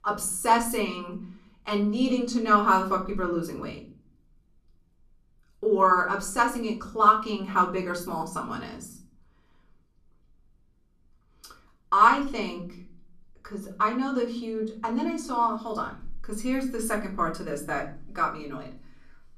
obsessing and needing to know how the fuck people are losing weight or obsessing and clocking how big or small someone is. I think, because I know the huge, and then I saw, hold on, because here's the second part to this that got me annoyed.